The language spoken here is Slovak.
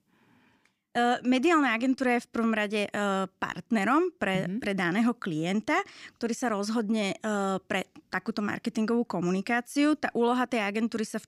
Mediálna agentúra je v prvom rade partnerom pre, mm-hmm. pre daného klienta, ktorý sa rozhodne pre takúto marketingovú komunikáciu. Tá úloha tej agentúry sa v